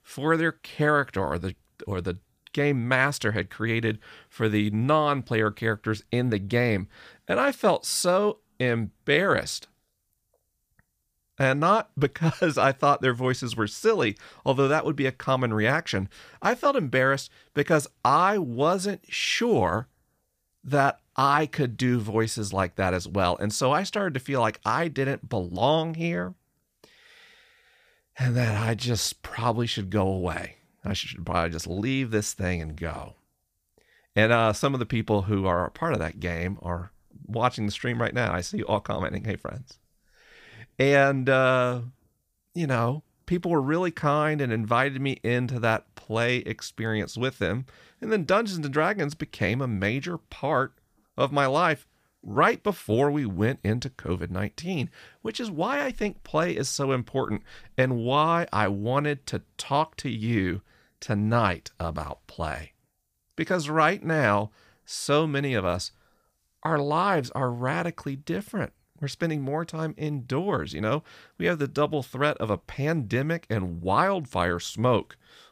for their character or the or the game master had created for the non-player characters in the game and I felt so Embarrassed and not because I thought their voices were silly, although that would be a common reaction. I felt embarrassed because I wasn't sure that I could do voices like that as well. And so I started to feel like I didn't belong here and that I just probably should go away. I should probably just leave this thing and go. And uh, some of the people who are a part of that game are. Watching the stream right now, I see you all commenting, hey friends. And, uh, you know, people were really kind and invited me into that play experience with them. And then Dungeons and Dragons became a major part of my life right before we went into COVID 19, which is why I think play is so important and why I wanted to talk to you tonight about play. Because right now, so many of us. Our lives are radically different. We're spending more time indoors. You know, we have the double threat of a pandemic and wildfire smoke